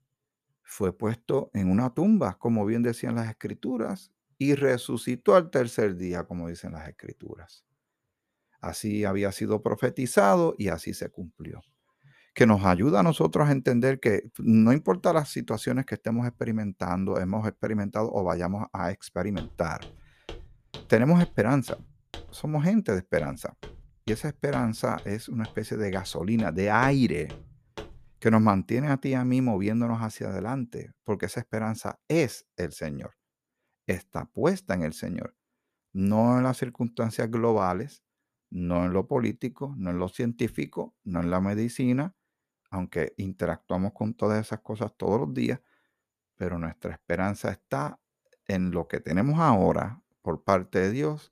Fue puesto en una tumba, como bien decían las escrituras. Y resucitó al tercer día, como dicen las escrituras. Así había sido profetizado y así se cumplió. Que nos ayuda a nosotros a entender que no importa las situaciones que estemos experimentando, hemos experimentado o vayamos a experimentar, tenemos esperanza. Somos gente de esperanza. Y esa esperanza es una especie de gasolina, de aire, que nos mantiene a ti y a mí moviéndonos hacia adelante, porque esa esperanza es el Señor está puesta en el Señor. No en las circunstancias globales, no en lo político, no en lo científico, no en la medicina, aunque interactuamos con todas esas cosas todos los días, pero nuestra esperanza está en lo que tenemos ahora por parte de Dios